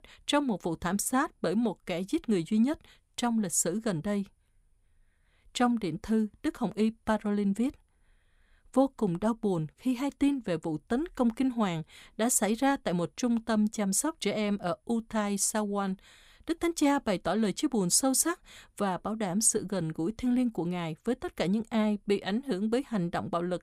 trong một vụ thảm sát bởi một kẻ giết người duy nhất trong lịch sử gần đây trong điện thư Đức Hồng Y Parolin viết. Vô cùng đau buồn khi hai tin về vụ tấn công kinh hoàng đã xảy ra tại một trung tâm chăm sóc trẻ em ở Uthai Sawan. Đức Thánh Cha bày tỏ lời chia buồn sâu sắc và bảo đảm sự gần gũi thiêng liêng của Ngài với tất cả những ai bị ảnh hưởng bởi hành động bạo